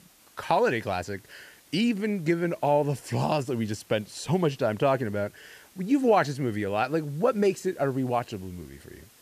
holiday classic. Even given all the flaws that we just spent so much time talking about, you've watched this movie a lot. Like, what makes it a rewatchable movie for you?